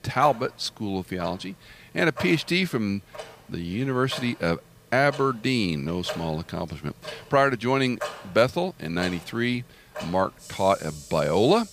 Talbot School of Theology, and a PhD from the University of Aberdeen. No small accomplishment. Prior to joining, Bethel in 93. Mark taught at Biola.